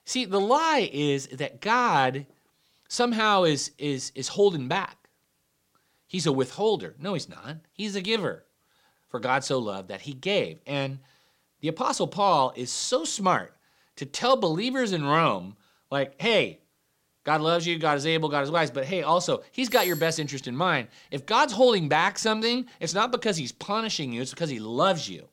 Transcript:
See, the lie is that God somehow is is is holding back. He's a withholder. No, he's not. He's a giver. For God so loved that he gave. And the apostle Paul is so smart to tell believers in Rome, like, hey. God loves you, God is able, God is wise. But hey, also, he's got your best interest in mind. If God's holding back something, it's not because he's punishing you, it's because he loves you.